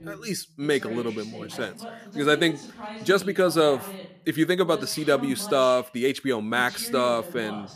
at least make a little bit more sense because I think just because of if you think about the CW stuff the HBO max stuff and